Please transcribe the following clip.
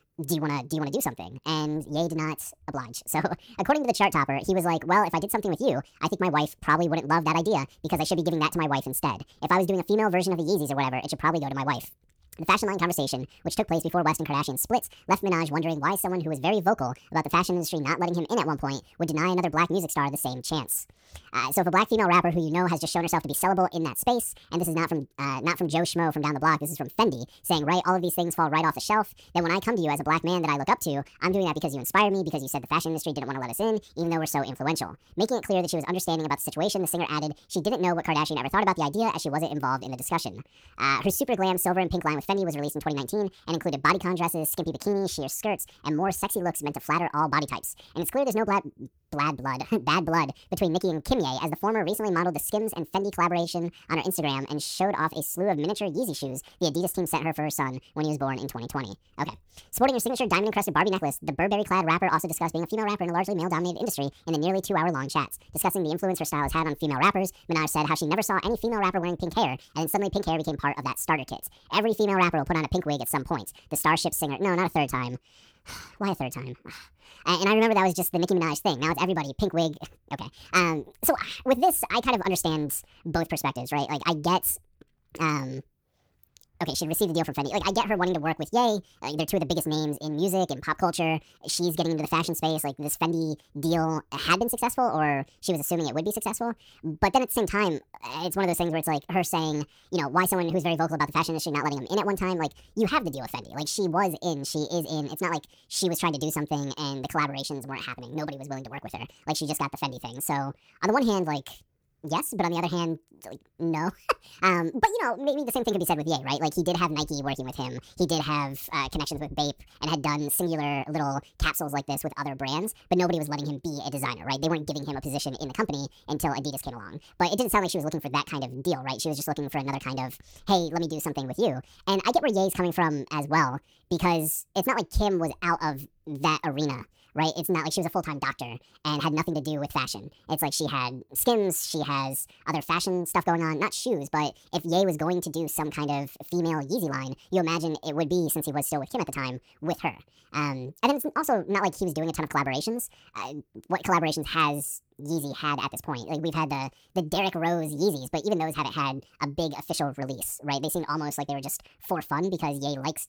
do you wanna do you wanna do something? And Yay did not. Oblige. So, according to the chart topper, he was like, Well, if I did something with you, I think my wife probably wouldn't love that idea because I should be giving that to my wife instead. If I was doing a female version of the Yeezys or whatever, it should probably go to my wife. The fashion line conversation, which took place before West and Kardashian split, left Minaj wondering why someone who was very vocal about the fashion industry not letting him in at one point would deny another black music star the same chance. Uh, so, if a black female rapper, who you know has just shown herself to be sellable in that space, and this is not from uh, not from Joe Schmo from down the block, this is from Fendi saying, right, all of these things fall right off the shelf. Then, when I come to you as a black man that I look up to, I'm doing that because you inspire me, because you said the fashion industry didn't want to let us in, even though we're so influential. Making it clear that she was understanding about the situation, the singer added, "She didn't know what Kardashian ever thought about the idea, as she wasn't involved in the discussion." Uh, her super glam silver and pink line with Fendi was released in 2019 and included bodycon dresses, skimpy bikinis, sheer skirts, and more sexy looks meant to flatter all body types. And it's clear there's no black blad blood, bad blood between Nikki and Kimye as the former recently modeled the Skims and Fendi collaboration on her Instagram and showed off a slew of miniature Yeezy shoes the Adidas team sent her for her son when he was born in 2020. Okay. Sporting her signature diamond encrusted Barbie necklace, the Burberry clad rapper also discussed being a female rapper in a largely male dominated industry in the nearly two hour long chats. Discussing the influence her style has had on female rappers, Minaj said how she never saw any female rapper wearing pink hair, and then suddenly pink hair became part of that starter kit. Every female rapper will put on a pink wig at some point. The Starship singer. No, not a third time. Why a third time? And I remember that was just the Nicki Minaj thing. Now it's everybody, pink wig. Okay. Um, so with this, I kind of understand both perspectives, right? Like, I get, um, okay she'd received a deal from fendi like i get her wanting to work with yay uh, they're two of the biggest names in music and pop culture she's getting into the fashion space like this fendi deal had been successful or she was assuming it would be successful but then at the same time it's one of those things where it's like her saying you know, why someone who's very vocal about the fashion industry not letting them in at one time? Like, you have the deal with Fendi. Like, she was in, she is in. It's not like she was trying to do something and the collaborations weren't happening. Nobody was willing to work with her. Like, she just got the Fendi thing. So, on the one hand, like, yes, but on the other hand, like, no. Um, but, you know, maybe the same thing could be said with Ye, right? Like, he did have Nike working with him. He did have uh, connections with Bape and had done singular little capsules like this with other brands, but nobody was letting him be a designer, right? They weren't giving him a position in the company until Adidas came along. But it didn't sound like she was looking for that kind of deal, right? She was just looking for another kind of, hey, let me do something with you. And I get where Ye's coming from. As well, because it's not like Kim was out of that arena, right? It's not like she was a full time doctor and had nothing to do with fashion. It's like she had skims, she has other fashion stuff going on, not shoes, but if Ye was going to do some kind of female Yeezy line, you imagine it would be, since he was still with Kim at the time, with her. Um, and then it's also not like he was doing a ton of collaborations. Uh, what collaborations has Yeezy had at this point? Like we've had the the Derek Rose Yeezys, but even those haven't had a big official release, right? They seemed almost like they were just. For fun, because Ye likes